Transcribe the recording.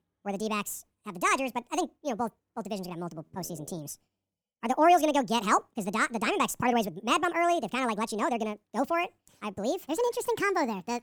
where the D-backs have the Dodgers, but I think, you know, both both divisions are gonna have multiple postseason teams. Are the Orioles gonna go get help? Because the dot the Diamondbacks parted ways with Mad Bum early. They've kind of like let you know they're gonna go for it, I believe. There's an interesting combo there. The